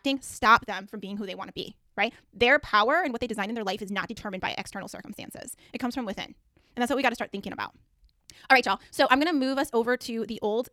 stop them from being who they want to be, right? Their power and what they design in their life is not determined by external circumstances. It comes from within. And that's what we got to start thinking about. All right, y'all. So I'm going to move us over to the old